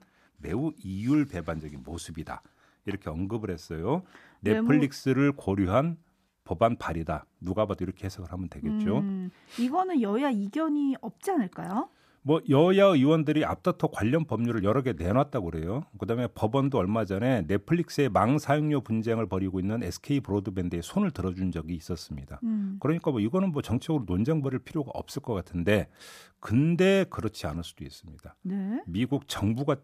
매우 이율배반적인 모습이다 이렇게 언급을 했어요 넷플릭스를 외모... 고려한 법안 발의다 누가 봐도 이렇게 해석을 하면 되겠죠 음, 이거는 여야 이견이 없지 않을까요? 뭐 여야 의원들이 앞다퉈 관련 법률을 여러 개 내놨다 고 그래요. 그다음에 법원도 얼마 전에 넷플릭스의 망 사용료 분쟁을 벌이고 있는 SK 브로드밴드에 손을 들어준 적이 있었습니다. 음. 그러니까 뭐 이거는 뭐 정치적으로 논쟁 벌일 필요가 없을 것 같은데, 근데 그렇지 않을 수도 있습니다. 네? 미국 정부가